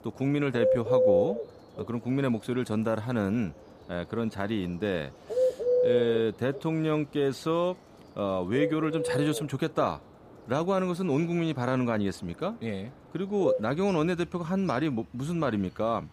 국민을 대표하고 그런 국민의 목소리를 전달하는 그런 자리인데 에, 대통령께서 어 외교를 좀 잘해줬으면 좋겠다. 라고 하는 것은 온 국민이 바라는 거 아니겠습니까? 예. 그리고 나경원 원내대표가 한 말이 뭐, 무슨 말입니까?